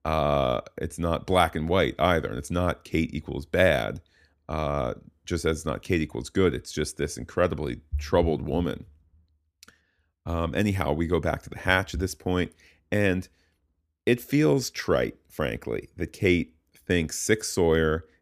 uh, it's not black and white either and it's not kate equals bad uh, just as it's not kate equals good it's just this incredibly troubled woman um anyhow we go back to the hatch at this point and it feels trite, frankly. That Kate thinks Six Sawyer